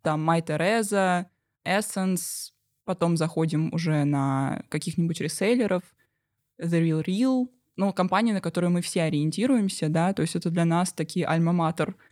там MyTeresa, Essence. Потом заходим уже на каких-нибудь ресейлеров, The Real Real. Ну, компании, на которые мы все ориентируемся, да, то есть это для нас такие альма-матер